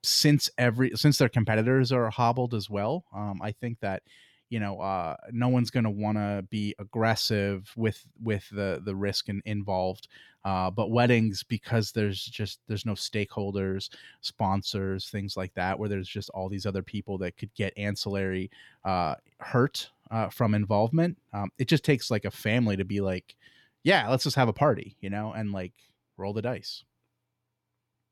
since every since their competitors are hobbled as well, um, I think that you know uh, no one's going to want to be aggressive with with the, the risk and involved. Uh, but weddings, because there's just there's no stakeholders, sponsors, things like that, where there's just all these other people that could get ancillary uh, hurt uh, from involvement. Um, it just takes like a family to be like, yeah, let's just have a party, you know, and like roll the dice.